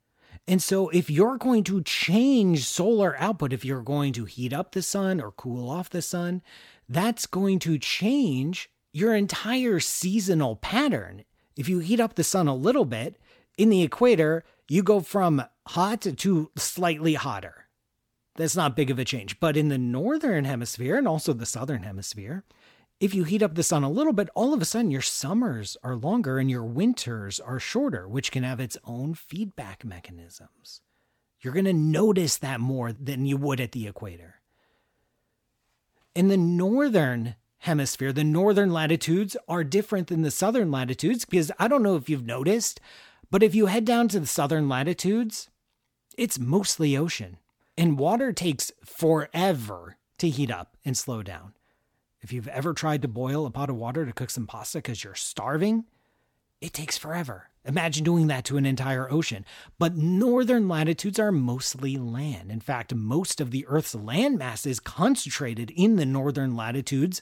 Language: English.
And so, if you're going to change solar output, if you're going to heat up the sun or cool off the sun, that's going to change your entire seasonal pattern. If you heat up the sun a little bit in the equator, you go from hot to slightly hotter. That's not big of a change. But in the northern hemisphere and also the southern hemisphere, if you heat up the sun a little bit, all of a sudden your summers are longer and your winters are shorter, which can have its own feedback mechanisms. You're going to notice that more than you would at the equator. In the northern hemisphere, the northern latitudes are different than the southern latitudes because I don't know if you've noticed, but if you head down to the southern latitudes, it's mostly ocean and water takes forever to heat up and slow down. If you've ever tried to boil a pot of water to cook some pasta because you're starving, it takes forever. Imagine doing that to an entire ocean. But northern latitudes are mostly land. In fact, most of the Earth's land mass is concentrated in the northern latitudes